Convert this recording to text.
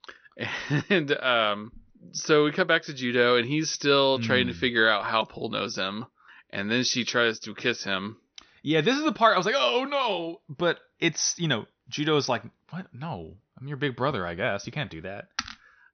And um, so we cut back to Judo, and he's still trying mm. to figure out how Paul knows him. And then she tries to kiss him. Yeah, this is the part I was like, "Oh no!" But it's you know, Judo is like, "What? No, I'm your big brother. I guess you can't do that."